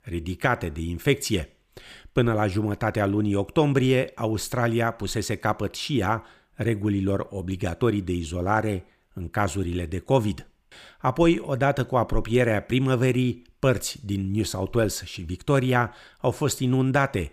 ridicate de infecție. Până la jumătatea lunii octombrie, Australia pusese capăt și a regulilor obligatorii de izolare în cazurile de COVID. Apoi, odată cu apropierea primăverii, părți din New South Wales și Victoria au fost inundate,